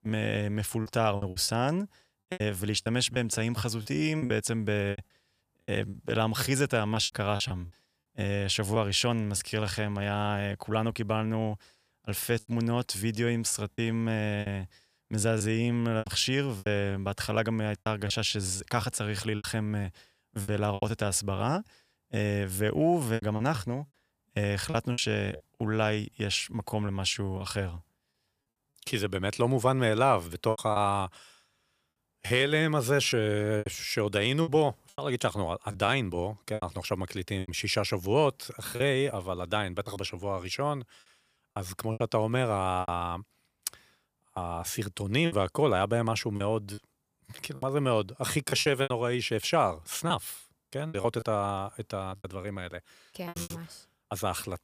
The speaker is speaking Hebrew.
מפולטר, מרוסן, ולהשתמש באמצעים חזותיים בעצם ב... להמחיז את מה שקרה שם. השבוע הראשון, אני מזכיר לכם, היה... כולנו קיבלנו אלפי תמונות, וידאוים, סרטים... מזעזעים למכשיר, ובהתחלה גם הייתה הרגשה שככה צריך להילחם ולהראות את ההסברה. והוא וגם אנחנו החלטנו שאולי יש מקום למשהו אחר. כי זה באמת לא מובן מאליו, בתוך ההלם הזה ש... שעוד היינו בו, אפשר להגיד שאנחנו עדיין בו, כן, אנחנו עכשיו מקליטים שישה שבועות אחרי, אבל עדיין, בטח בשבוע הראשון, אז כמו שאתה אומר, הסרטונים והכול, היה בהם משהו מאוד, כאילו, מה זה מאוד? הכי קשה ונוראי שאפשר, סנאף, כן? לראות את, ה, את, ה, את הדברים האלה. כן, אז, ממש. אז